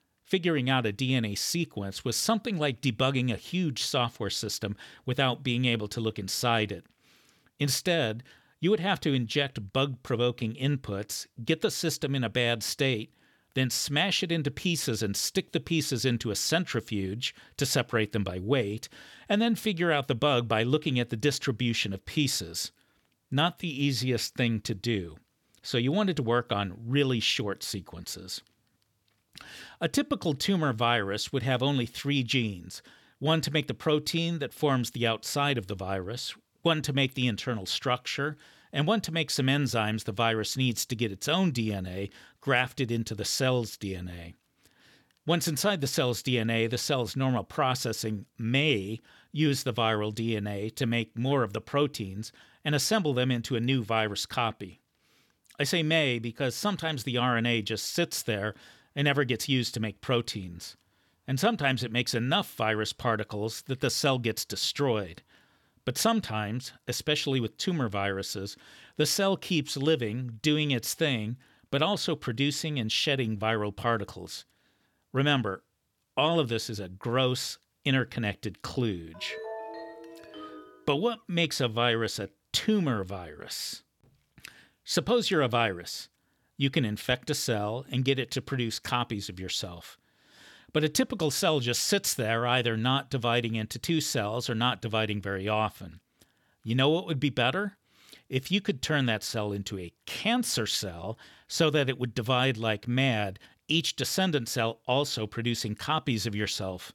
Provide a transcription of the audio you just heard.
Figuring out a DNA sequence was something like debugging a huge software system without being able to look inside it. Instead, you would have to inject bug provoking inputs, get the system in a bad state, then smash it into pieces and stick the pieces into a centrifuge to separate them by weight, and then figure out the bug by looking at the distribution of pieces. Not the easiest thing to do, so you wanted to work on really short sequences. A typical tumor virus would have only three genes one to make the protein that forms the outside of the virus, one to make the internal structure, and one to make some enzymes the virus needs to get its own DNA grafted into the cell's DNA. Once inside the cell's DNA, the cell's normal processing may use the viral DNA to make more of the proteins and assemble them into a new virus copy. I say may because sometimes the RNA just sits there. It never gets used to make proteins. And sometimes it makes enough virus particles that the cell gets destroyed. But sometimes, especially with tumor viruses, the cell keeps living, doing its thing, but also producing and shedding viral particles. Remember, all of this is a gross, interconnected kludge. But what makes a virus a tumor virus? Suppose you're a virus. You can infect a cell and get it to produce copies of yourself. But a typical cell just sits there, either not dividing into two cells or not dividing very often. You know what would be better? If you could turn that cell into a cancer cell so that it would divide like mad, each descendant cell also producing copies of yourself